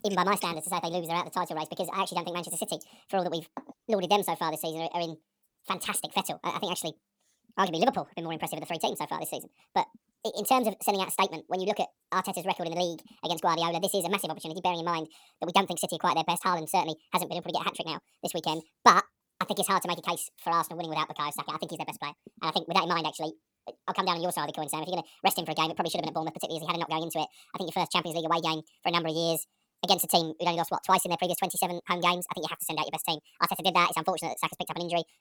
Even by my standards, to say if they lose, they're out of the title race, because I actually don't think Manchester City, for all that we've lauded them so far this season, are, are in fantastic fettle. I, I think, actually, arguably, Liverpool have been more impressive of the three teams so far this season. But in terms of sending out a statement, when you look at Arteta's record in the league against Guardiola, this is a massive opportunity, bearing in mind that we don't think City are quite their best. Haaland certainly hasn't been. He'll probably get a hat trick now this weekend. But I think it's hard to make a case for Arsenal winning without Bakayo Saka. I think he's their best player. And I think with that in mind, actually, I'll come down on your side of the coin, Sam. If you're going to rest him for a game, it probably should have been at Bournemouth, particularly as he had a knock going into it. I think your first Champions League away game for a number of years. Against a team who'd only lost, what, twice in their previous twenty seven home games? I think you have to send out your best team. Arteta did that. It's unfortunate that Saka's picked up an injury.